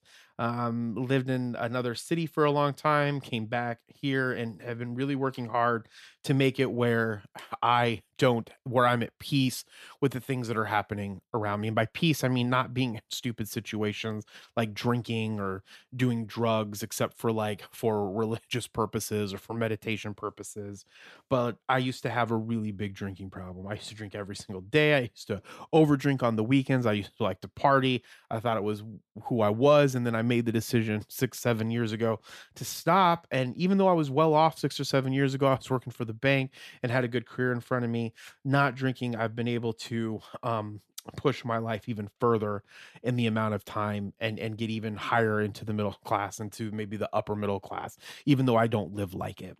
Um, lived in another city for a long time. Came back here and have been really working hard to make it where I don't where i'm at peace with the things that are happening around me and by peace i mean not being in stupid situations like drinking or doing drugs except for like for religious purposes or for meditation purposes but i used to have a really big drinking problem i used to drink every single day i used to overdrink on the weekends i used to like to party i thought it was who i was and then i made the decision 6 7 years ago to stop and even though i was well off 6 or 7 years ago i was working for the bank and had a good career in front of me not drinking, I've been able to um, push my life even further in the amount of time and, and get even higher into the middle class, into maybe the upper middle class, even though I don't live like it.